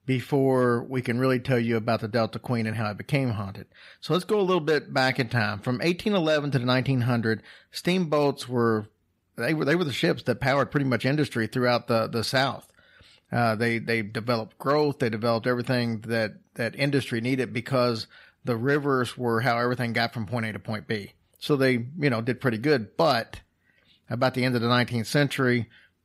before we can really tell you about the Delta Queen and how it became haunted. So let's go a little bit back in time, from eighteen eleven to the nineteen hundred. Steamboats were—they were—they were the ships that powered pretty much industry throughout the the South. They—they uh, they developed growth. They developed everything that that industry needed because the rivers were how everything got from point A to point B. So they, you know, did pretty good, but about the end of the 19th century,